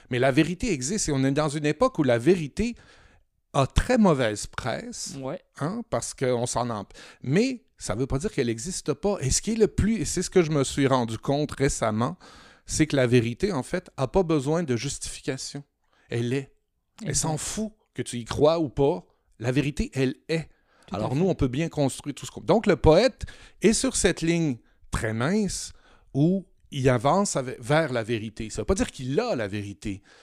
mais la vérité existe et on est dans une époque où la vérité a très mauvaise presse, ouais. hein, parce qu'on s'en empêche. Mais ça ne veut pas dire qu'elle n'existe pas. Et ce qui est le plus. Et c'est ce que je me suis rendu compte récemment c'est que la vérité, en fait, n'a pas besoin de justification. Elle est. Elle Et s'en fait. fout, que tu y crois ou pas. La vérité, elle est. Tout Alors fait. nous, on peut bien construire tout ce qu'on. Donc le poète est sur cette ligne très mince où il avance vers la vérité. Ça ne veut pas dire qu'il a la vérité,